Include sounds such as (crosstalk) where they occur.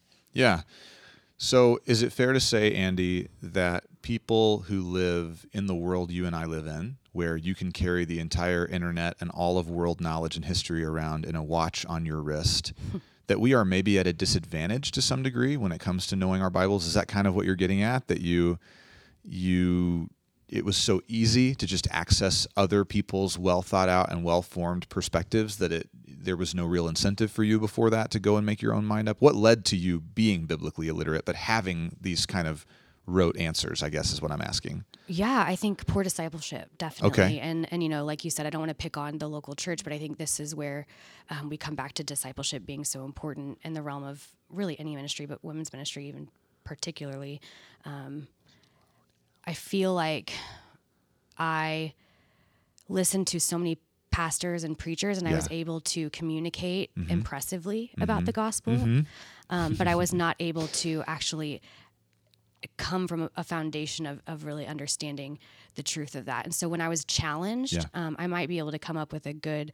yeah so is it fair to say andy that people who live in the world you and i live in where you can carry the entire internet and all of world knowledge and history around in a watch on your wrist (laughs) that we are maybe at a disadvantage to some degree when it comes to knowing our bibles is that kind of what you're getting at that you you it was so easy to just access other people's well thought out and well formed perspectives that it there was no real incentive for you before that to go and make your own mind up what led to you being biblically illiterate but having these kind of Wrote answers, I guess, is what I'm asking. Yeah, I think poor discipleship, definitely, okay. and and you know, like you said, I don't want to pick on the local church, but I think this is where um, we come back to discipleship being so important in the realm of really any ministry, but women's ministry, even particularly. Um, I feel like I listened to so many pastors and preachers, and yeah. I was able to communicate mm-hmm. impressively mm-hmm. about the gospel, mm-hmm. um, but I was (laughs) not able to actually. Come from a foundation of, of really understanding the truth of that, and so when I was challenged, yeah. um, I might be able to come up with a good